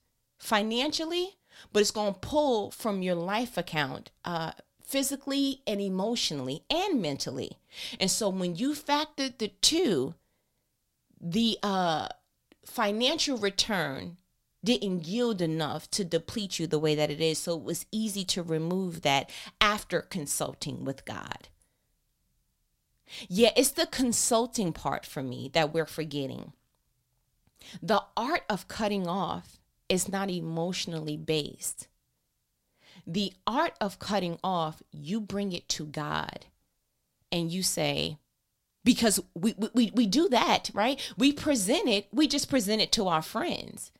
financially, but it's gonna pull from your life account uh physically and emotionally and mentally. And so when you factor the two, the uh financial return didn't yield enough to deplete you the way that it is so it was easy to remove that after consulting with God. Yeah it's the consulting part for me that we're forgetting. The art of cutting off is not emotionally based. The art of cutting off you bring it to God and you say because we we, we do that right we present it we just present it to our friends.